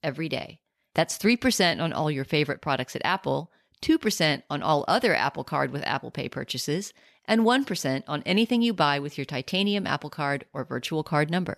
every day. That's 3% on all your favorite products at Apple, 2% on all other Apple Card with Apple Pay purchases, and 1% on anything you buy with your titanium Apple Card or virtual card number.